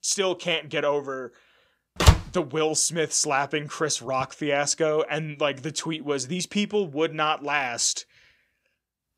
still can't get over the Will Smith slapping Chris Rock fiasco. And, like, the tweet was these people would not last.